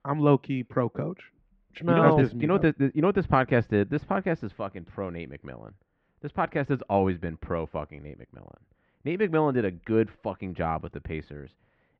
I'm low key pro coach. You know, just, you, know, you, know what the, the, you know what this podcast did? This podcast is fucking pro Nate McMillan. This podcast has always been pro fucking Nate McMillan. Nate McMillan did a good fucking job with the Pacers,